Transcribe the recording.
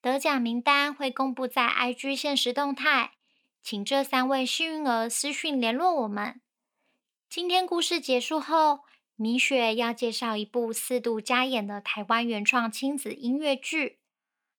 得奖名单会公布在 IG 限时动态，请这三位幸运鹅私讯联络我们。今天故事结束后，米雪要介绍一部四度加演的台湾原创亲子音乐剧